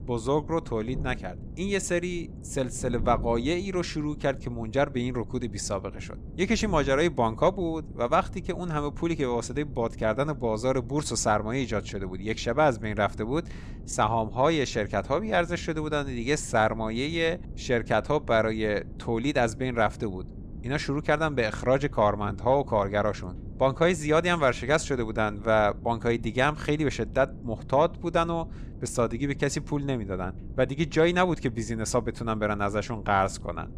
بزرگ رو تولید نکرد. این یه سری سلسله وقایعی رو شروع کرد که منجر به این رکود بیسابقه شد. یکیش ماجرای بانکا بود و وقتی که اون همه پولی که به واسطه باد کردن بازار بورس و سرمایه ایجاد شده بود، یک شبه از بین رفته بود، سهام‌های شرکت‌ها بی ارزش شده بودند و دیگه سرمایه شرکت‌ها برای تولید از بین رفته بود. اینا شروع کردن به اخراج کارمندها و کارگراشون بانک‌های زیادی هم ورشکست شده بودن و بانک های دیگه هم خیلی به شدت محتاط بودن و به سادگی به کسی پول نمیدادن و دیگه جایی نبود که بیزینس ها بتونن برن ازشون قرض کنن